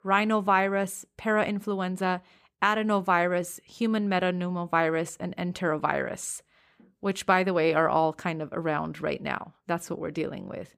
rhinovirus, parainfluenza, adenovirus, human metapneumovirus, and enterovirus, which, by the way, are all kind of around right now. That's what we're dealing with.